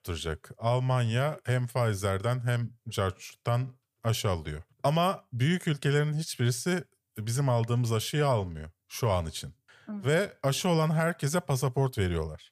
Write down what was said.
Almanya hem Pfizer'den hem Carchut'tan aşı alıyor. Ama büyük ülkelerin hiçbirisi bizim aldığımız aşıyı almıyor şu an için. Hı. Ve aşı olan herkese pasaport veriyorlar.